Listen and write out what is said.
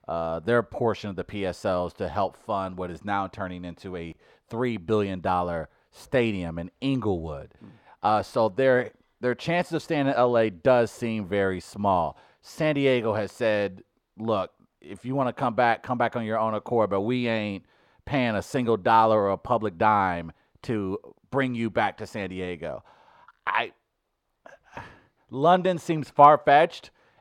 uh, their portion of the PSLs to help fund what is now turning into a three billion dollar stadium in Inglewood. Mm-hmm. Uh, so their their chances of staying in L.A. does seem very small. San Diego has said, look. If you want to come back, come back on your own accord, but we ain't paying a single dollar or a public dime to bring you back to San Diego. I, London seems far fetched